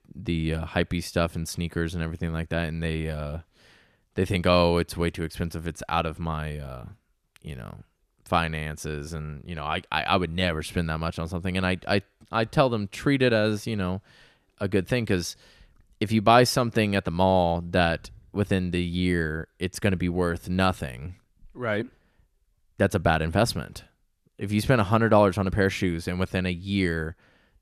the uh, hypey stuff and sneakers and everything like that, and they uh, they think, "Oh, it's way too expensive. It's out of my uh, you know finances." And you know, I, I, I would never spend that much on something. And I I I tell them, treat it as you know a good thing because if you buy something at the mall that within the year it's going to be worth nothing, right? That's a bad investment. If you spend a hundred dollars on a pair of shoes and within a year